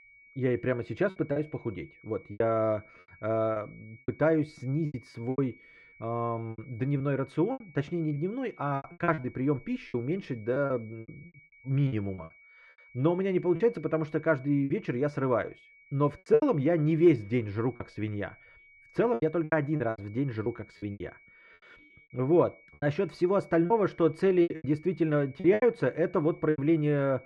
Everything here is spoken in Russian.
Я и прямо сейчас пытаюсь похудеть. Вот я э, пытаюсь снизить свой э, дневной рацион, точнее не дневной, а каждый прием пищи уменьшить до минимума. Но у меня не получается, потому что каждый вечер я срываюсь. Но в целом я не весь день жру как свинья. В целом я только один раз в день жру как свинья. Вот насчет всего остального, что цели действительно теряются, это вот проявление,